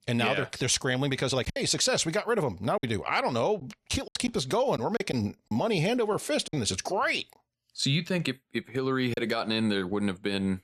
And now yeah. they're they're scrambling because they're like, hey, success! We got rid of them. Now we do. I don't know. Let's keep us going. We're making money hand over fist, in this It's great. So you think if, if Hillary had gotten in, there wouldn't have been